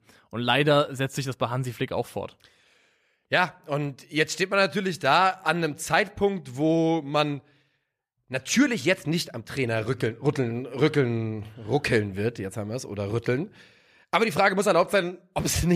Und leider setzt sich das bei Hansi Flick auch fort. Ja und jetzt steht man natürlich da an einem Zeitpunkt wo man natürlich jetzt nicht am Trainer rückeln, rütteln rückeln ruckeln wird jetzt haben wir es oder rütteln aber die Frage muss erlaubt sein ob es